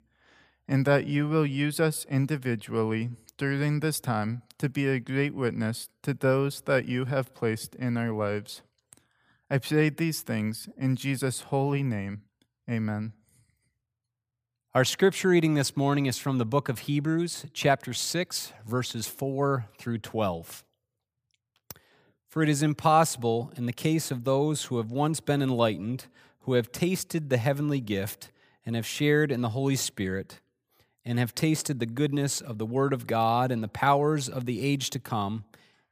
and that you will use us individually during this time. To be a great witness to those that you have placed in our lives. I pray these things in Jesus' holy name. Amen. Our scripture reading this morning is from the book of Hebrews, chapter 6, verses 4 through 12. For it is impossible in the case of those who have once been enlightened, who have tasted the heavenly gift, and have shared in the Holy Spirit. And have tasted the goodness of the word of God and the powers of the age to come,